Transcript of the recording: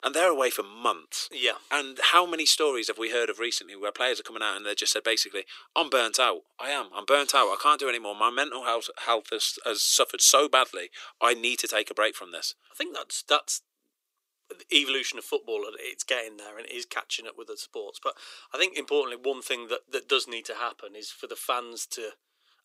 and they're away for months yeah and how many stories have we heard of recently where players are coming out and they just said basically i'm burnt out i am i'm burnt out i can't do anymore my mental health health has, has suffered so badly i need to take a break from this i think that's that's the evolution of football it's getting there and it is catching up with the sports but i think importantly one thing that that does need to happen is for the fans to